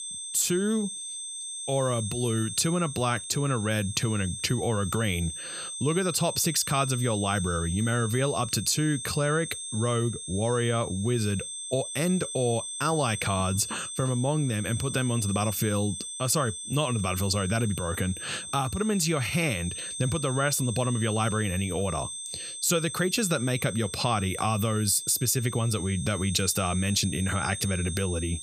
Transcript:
two or a blue, two and a black, two and a red, two and a two or a green. Look at the top 6 cards of your library. You may reveal up to 2 cleric, rogue, warrior, wizard, or end or ally cards from among them and put them onto the battlefield. Oh uh, sorry, not on the battlefield, sorry, that would be broken. Uh, put them into your hand, then put the rest on the bottom of your library in any order. So the creatures that make up your party are those specific ones that we that we just uh, mentioned in her activated ability.